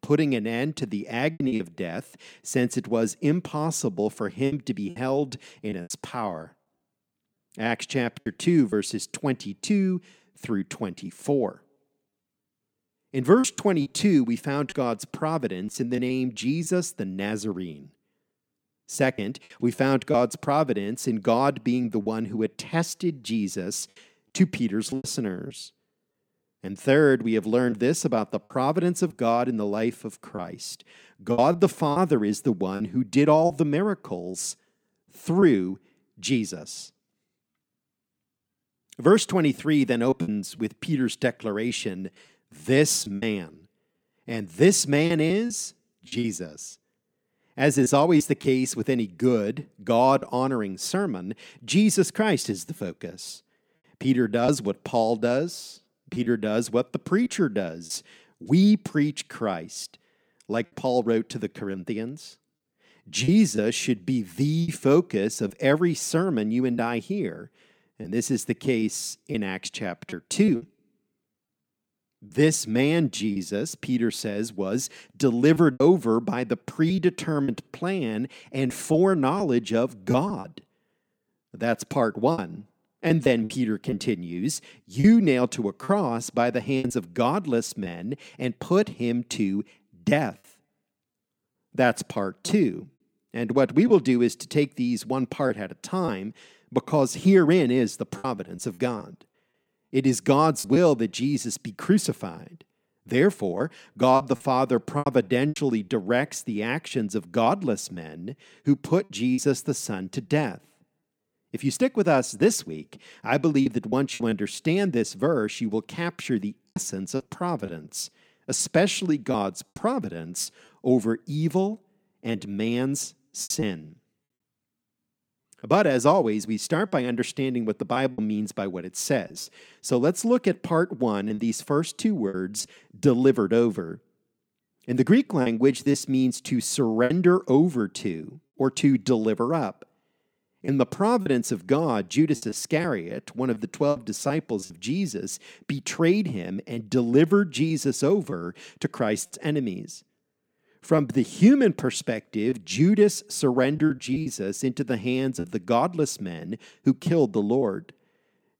putting an end to the agony of death, since it was impossible for him to be held in its power. Acts chapter 2, verses 22 through 24. In verse 22, we found God's providence in the name Jesus the Nazarene. Second, we found God's providence in God being the one who attested Jesus to Peter's listeners. And third, we have learned this about the providence of God in the life of Christ God the Father is the one who did all the miracles through Jesus. Verse 23 then opens with Peter's declaration. This man. And this man is Jesus. As is always the case with any good, God honoring sermon, Jesus Christ is the focus. Peter does what Paul does, Peter does what the preacher does. We preach Christ, like Paul wrote to the Corinthians. Jesus should be the focus of every sermon you and I hear, and this is the case in Acts chapter 2. This man, Jesus, Peter says, was delivered over by the predetermined plan and foreknowledge of God. That's part one. And then Peter continues, You nailed to a cross by the hands of godless men and put him to death. That's part two. And what we will do is to take these one part at a time, because herein is the providence of God. It is God's will that Jesus be crucified. Therefore, God the Father providentially directs the actions of godless men who put Jesus the Son to death. If you stick with us this week, I believe that once you understand this verse, you will capture the essence of providence, especially God's providence over evil and man's sin. But as always, we start by understanding what the Bible means by what it says. So let's look at part one in these first two words delivered over. In the Greek language, this means to surrender over to or to deliver up. In the providence of God, Judas Iscariot, one of the twelve disciples of Jesus, betrayed him and delivered Jesus over to Christ's enemies. From the human perspective, Judas surrendered Jesus into the hands of the godless men who killed the Lord.